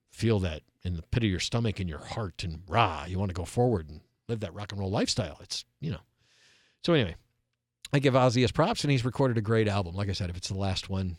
feel that in the pit of your stomach and your heart. And rah, you want to go forward and live that rock and roll lifestyle. It's you know. So anyway, I give Ozzy his props, and he's recorded a great album. Like I said, if it's the last one,